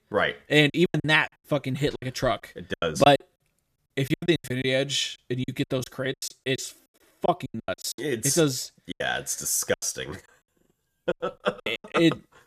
Right. And even that fucking hit like a truck. It does. But if you have the Infinity Edge and you get those crits, it's fucking nuts it does. yeah it's disgusting it,